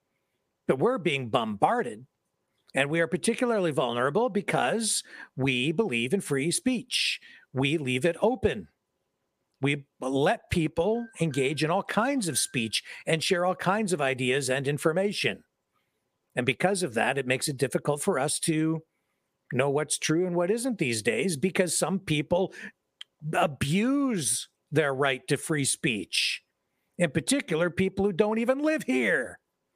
but we're being bombarded. And we are particularly vulnerable because we believe in free speech. We leave it open. We let people engage in all kinds of speech and share all kinds of ideas and information. And because of that, it makes it difficult for us to know what's true and what isn't these days because some people abuse their right to free speech. In particular, people who don't even live here,